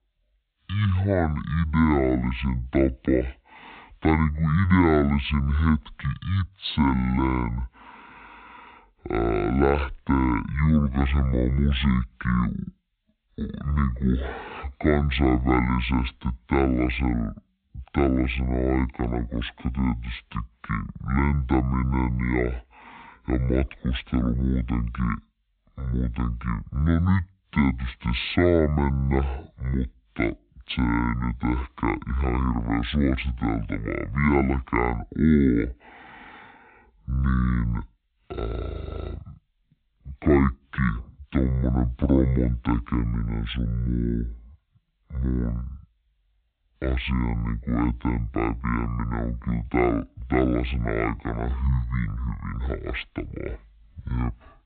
ihan ideaalisin tapa tai niin kuin ideaalisin hetki itselleen ää, lähteä julkaisemaan musiikkia uh, niin kuin kansainvälisesti tällaisen, tällaisena aikana, koska tietystikin lentäminen ja, ja matkustelu muutenkin, muutenkin, no nyt tietysti saa mennä, mutta se ei nyt ehkä ihan hirveän suositeltavaa vieläkään ole, niin äh, kaikki tuommoinen promon tekeminen sun muun asian niin eteenpäin vieminen on kyllä tällaisena aikana hyvin, hyvin haastavaa. Jep.